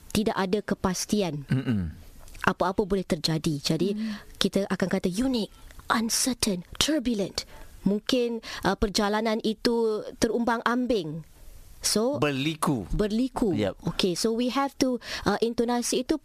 tidak ada kepastian, Mm-mm. apa-apa boleh terjadi. Jadi mm-hmm. kita akan kata unique, uncertain, turbulent. Mungkin uh, perjalanan itu terumbang ambing, so berliku berliku. Yep. Okay, so we have to uh, intonasi itu